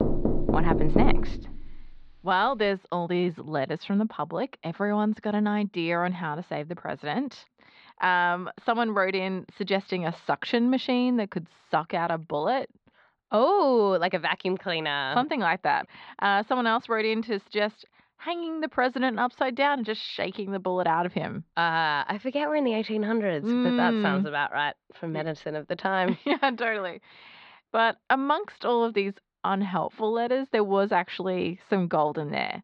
what happens next well there's all these letters from the public everyone's got an idea on how to save the president um, someone wrote in suggesting a suction machine that could suck out a bullet oh, like a vacuum cleaner, something like that. Uh, someone else wrote in to suggest hanging the president upside down and just shaking the bullet out of him. Uh, i forget we're in the 1800s, mm. but that sounds about right for medicine yeah. of the time. yeah, totally. but amongst all of these unhelpful letters, there was actually some gold in there.